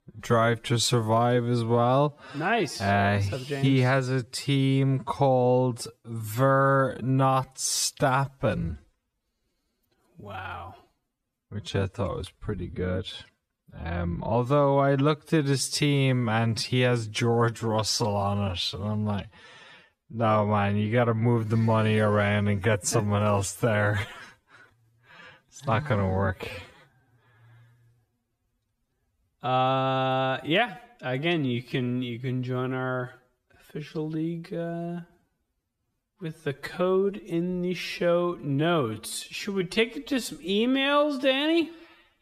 Drive to Survive as well. Nice. Uh, up, he has a team called Ver Not Stappen. Wow. Which I thought was pretty good. Um, although i looked at his team and he has george russell on it and so i'm like no man you got to move the money around and get someone else there it's not going to work uh, yeah again you can you can join our official league uh, with the code in the show notes should we take it to some emails danny